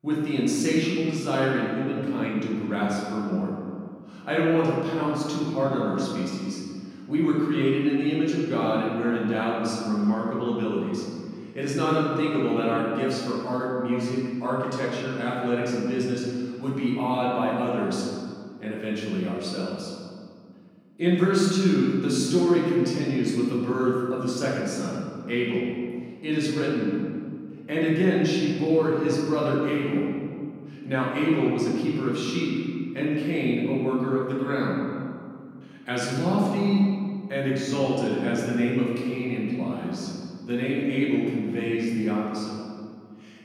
with the insatiable desire in humankind to grasp for more. I don't want to pounce too hard on our species. We were created in the image of God and we're endowed with some remarkable abilities. It is not unthinkable that our gifts for art, music, architecture, athletics, and business would be awed by others and eventually ourselves. In verse 2, the story continues with the birth of the second son, Abel. It is written, And again she bore his brother Abel. Now Abel was a keeper of sheep, and Cain a worker of the ground. As lofty and exalted as the name of Cain implies, the name Abel conveys the opposite.